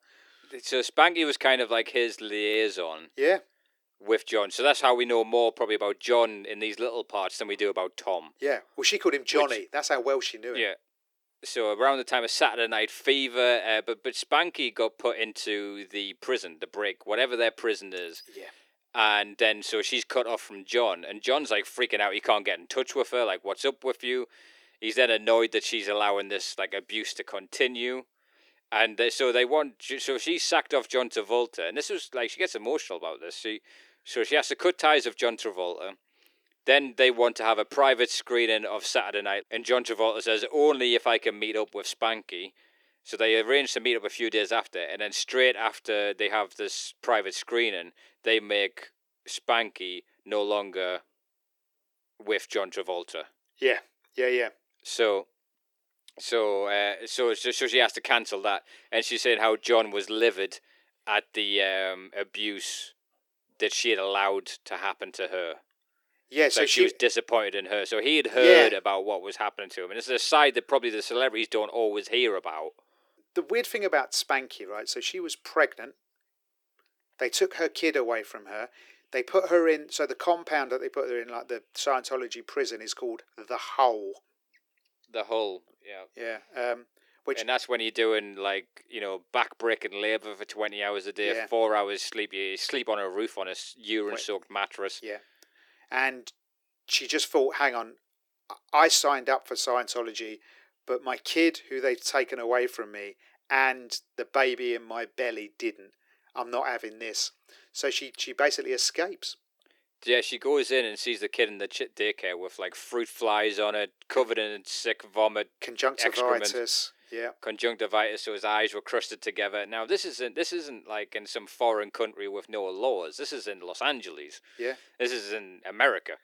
So Spanky was kind of like his liaison. Yeah. With John. So that's how we know more probably about John in these little parts than we do about Tom. Yeah. Well, she called him Johnny. Which, that's how well she knew him. Yeah. So around the time of Saturday Night Fever, uh, but but Spanky got put into the prison, the brick, whatever their prison is. Yeah. And then so she's cut off from John. And John's like freaking out. He can't get in touch with her. Like, what's up with you? He's then annoyed that she's allowing this like abuse to continue. And they, so they want, so she sacked off John to Volta. And this was like, she gets emotional about this. She, so she has to cut ties of John Travolta. Then they want to have a private screening of Saturday Night and John Travolta says only if I can meet up with Spanky. So they arrange to meet up a few days after and then straight after they have this private screening they make Spanky no longer with John Travolta. Yeah. Yeah, yeah. So so uh, so, it's just, so she has to cancel that and she's saying how John was livid at the um abuse that she had allowed to happen to her yeah but so she, she was disappointed in her so he had heard yeah. about what was happening to him and it's a side that probably the celebrities don't always hear about the weird thing about spanky right so she was pregnant they took her kid away from her they put her in so the compound that they put her in like the scientology prison is called the hole the hole yeah yeah um which... And that's when you're doing like, you know, back brick and labor for 20 hours a day, yeah. four hours sleep, you sleep on a roof on a urine soaked mattress. Yeah. And she just thought, hang on, I signed up for Scientology, but my kid who they've taken away from me and the baby in my belly didn't. I'm not having this. So she, she basically escapes. Yeah. She goes in and sees the kid in the daycare with like fruit flies on it, covered mm-hmm. in sick vomit. Conjunctivitis. Experiment. Yeah. conjunctivitis so his eyes were crusted together now this isn't this isn't like in some foreign country with no laws this is in los angeles yeah this is in america